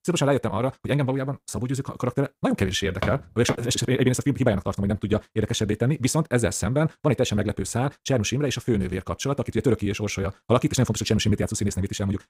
Szóval rájöttem arra, hogy engem valójában Szabó Győző karaktere nagyon kevés is érdekel, és, és egyben ezt a film hibájának tartom, hogy nem tudja érdekesebbé tenni, viszont ezzel szemben van egy teljesen meglepő szál Csernus Imre és a főnővér kapcsolata, akit ugye töröki és orsolya alakít, és nagyon fontos, hogy Csernus Imre játszó színész nevét is elmondjuk,